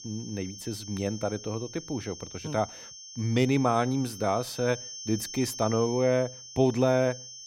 nejvíce změn tady tohoto typu, že protože ta mm. minimální mzda se vždycky stanovuje podle